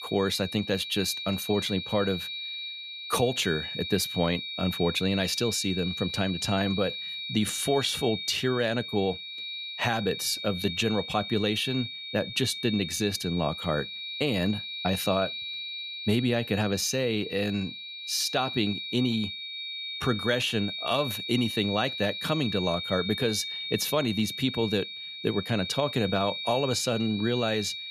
course. I think that's just unfortunately part of culture at this point, unfortunately. And I still see them from time to time, but the forceful tyrannical Habits of the general population that just didn't exist in Lockhart. And I thought maybe I could have a say in stopping any progression of anything like that coming to Lockhart because it's funny, these people that that we're kind of talking about all of a sudden realize,